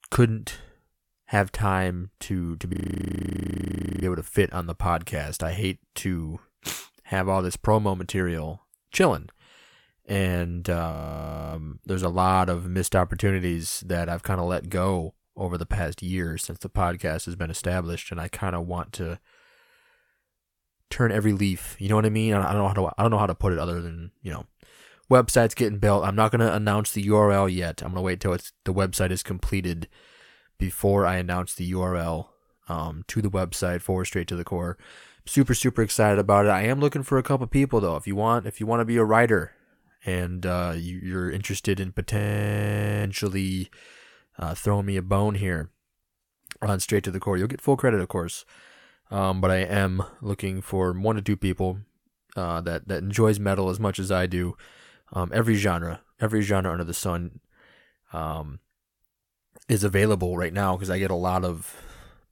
couldn't have time to, to be able to fit on the podcast. I hate to have all this promo material chilling. And um, there's a lot of missed opportunities that I've kind of let go over the past year since the podcast has been established. And I kind of want to turn every leaf. You know what I mean? I don't know how to, I don't know how to put it other than, you know. Website's getting built. I'm not gonna announce the URL yet. I'm gonna wait till it's the website is completed before I announce the URL um, to the website for Straight to the Core. Super, super excited about it. I am looking for a couple people though. If you want, if you want to be a writer and uh, you, you're interested in potentially uh, throwing me a bone here on Straight to the Core, you'll get full credit of course. Um, but I am looking for one or two people uh, that that enjoys metal as much as I do. Um, every genre every genre under the sun um, is available right now because I get a lot of